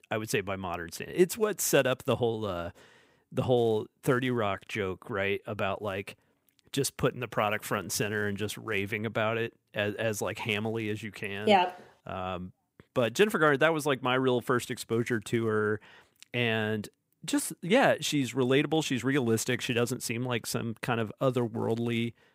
I would say, by modern standards, it's what set up the whole uh, the whole 30 Rock joke, right? About like just putting the product front and center and just raving about it as, as like Hamily as you can. Yep. Um, but Jennifer Garner, that was like my real first exposure to her. And, just yeah, she's relatable. She's realistic. She doesn't seem like some kind of otherworldly, uh,